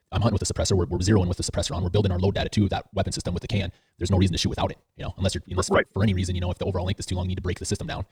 I'm hunting with a suppressor. We're, we're zeroing with the suppressor on, we're building our load data to that weapon system with the can. There's no reason to shoot without it, you know, unless you're, unless right. for, for any reason, you know, if the overall length is too long, you need to break the system down